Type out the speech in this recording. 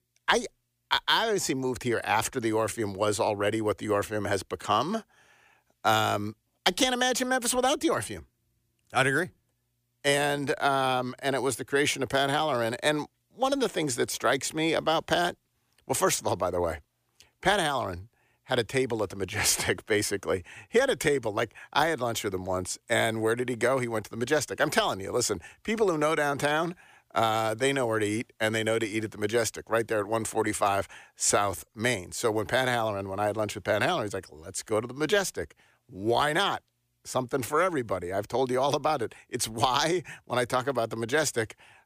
I. I obviously moved here after the Orpheum was already what the Orpheum has become. Um, I can't imagine Memphis without the Orpheum. I'd agree. And um, and it was the creation of Pat Halloran. And one of the things that strikes me about Pat, well, first of all, by the way, Pat Halloran had a table at the Majestic, basically. He had a table, like I had lunch with him once, and where did he go? He went to the Majestic. I'm telling you, listen, people who know downtown. Uh, they know where to eat and they know to eat at the Majestic right there at 145 South Main. So when Pat Halloran, when I had lunch with Pat Halloran, he's like, let's go to the Majestic. Why not? Something for everybody. I've told you all about it. It's why when I talk about the Majestic,